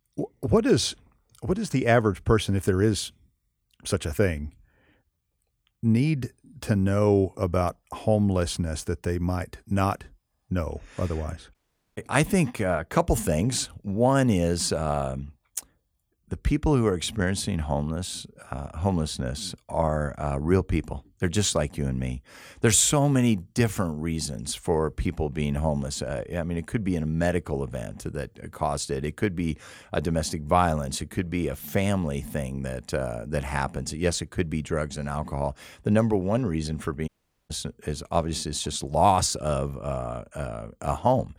what does is, what is the average person, if there is such a thing, need? To know about homelessness that they might not know otherwise? I, I think a couple things. One is um, the people who are experiencing homeless, uh, homelessness are uh, real people. They're just like you and me. There's so many different reasons for people being homeless. Uh, I mean, it could be in a medical event that caused it. It could be a domestic violence. It could be a family thing that uh, that happens. Yes, it could be drugs and alcohol. The number one reason for being homeless is obviously it's just loss of uh, uh, a home.